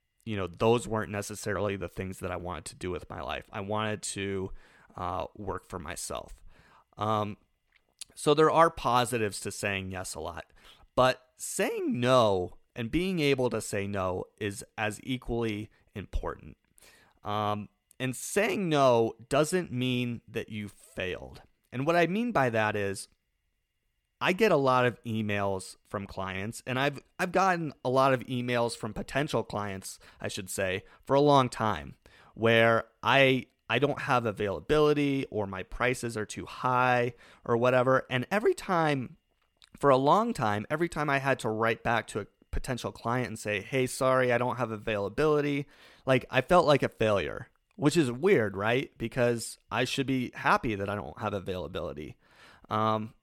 you know, those weren't necessarily the things that I wanted to do with my life. I wanted to uh work for myself. Um so there are positives to saying yes a lot, but saying no and being able to say no is as equally important. Um, and saying no doesn't mean that you failed. And what I mean by that is, I get a lot of emails from clients, and I've I've gotten a lot of emails from potential clients, I should say, for a long time, where I i don't have availability or my prices are too high or whatever and every time for a long time every time i had to write back to a potential client and say hey sorry i don't have availability like i felt like a failure which is weird right because i should be happy that i don't have availability um,